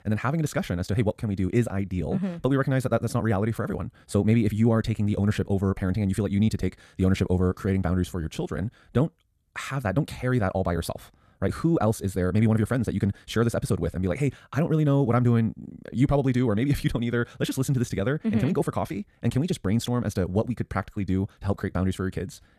and then having a discussion as to, hey, what can we do is ideal. Mm-hmm. But we recognize that, that that's not reality for everyone. So maybe if you are taking the ownership over parenting and you feel like you need to take the ownership over creating boundaries for your children, don't have that don't carry that all by yourself right who else is there maybe one of your friends that you can share this episode with and be like hey i don't really know what i'm doing you probably do or maybe if you don't either let's just listen to this together mm-hmm. and can we go for coffee and can we just brainstorm as to what we could practically do to help create boundaries for your kids